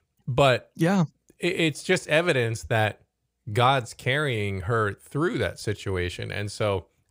But yeah, it, it's just evidence that. God's carrying her through that situation. And so